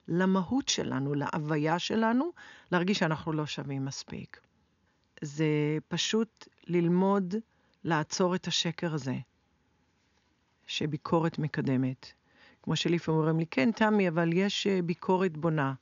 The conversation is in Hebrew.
למהות שלנו, להוויה שלנו, להרגיש שאנחנו לא שווים מספיק. זה פשוט ללמוד. לעצור את השקר הזה, שביקורת מקדמת. כמו שלפעמים אומרים לי, כן, תמי, אבל יש ביקורת בונה.